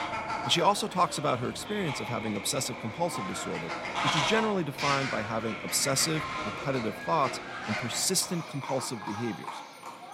And she also talks about her experience of having obsessive compulsive disorder, which is generally defined by having obsessive, repetitive thoughts, and persistent compulsive behaviors.